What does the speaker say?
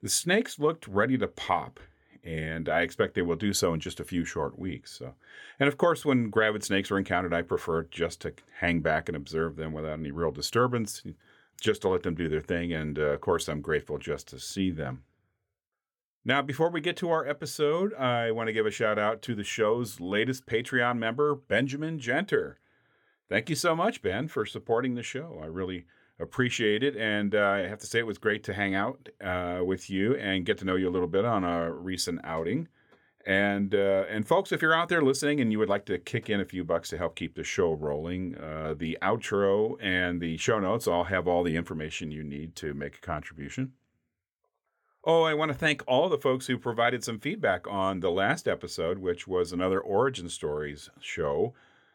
the snakes looked ready to pop. And I expect they will do so in just a few short weeks. So. And of course, when gravid snakes are encountered, I prefer just to hang back and observe them without any real disturbance, just to let them do their thing. And uh, of course, I'm grateful just to see them. Now, before we get to our episode, I want to give a shout out to the show's latest Patreon member, Benjamin Jenter. Thank you so much, Ben, for supporting the show. I really appreciate it. And uh, I have to say, it was great to hang out uh, with you and get to know you a little bit on a recent outing. And, uh, and folks, if you're out there listening and you would like to kick in a few bucks to help keep the show rolling, uh, the outro and the show notes all have all the information you need to make a contribution. Oh, I want to thank all the folks who provided some feedback on the last episode, which was another Origin Stories show.